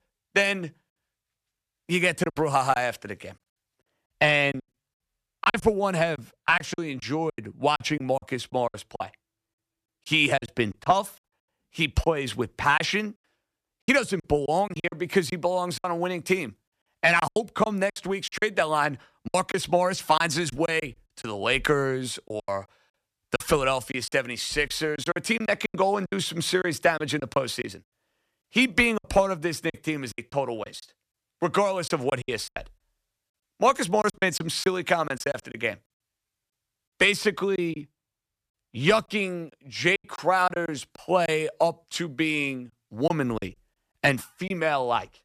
Then you get to the brouhaha after the game. And I, for one, have actually enjoyed watching Marcus Morris play. He has been tough. He plays with passion. He doesn't belong here because he belongs on a winning team. And I hope, come next week's trade deadline, Marcus Morris finds his way to the Lakers or the Philadelphia 76ers or a team that can go and do some serious damage in the postseason. He being a part of this Knicks team is a total waste, regardless of what he has said. Marcus Morris made some silly comments after the game, basically yucking Jay Crowder's play up to being womanly and female like.